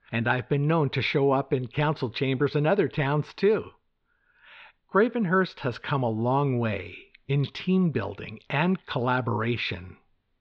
And I've been known to show up in council chambers in other towns too. Gravenhurst has come a long way in team building and collaboration.